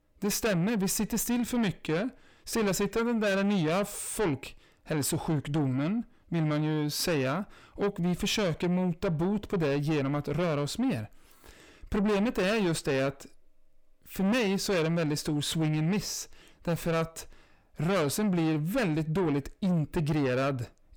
Det stämmer. Vi sitter still för mycket. Stillasittande är den nya folkhälsosjukdomen, vill man ju säga. Och vi försöker mota bot på det genom att röra oss mer. Problemet är just det att för mig så är det en väldigt stor swing and miss därför att rörelsen blir väldigt dåligt integrerad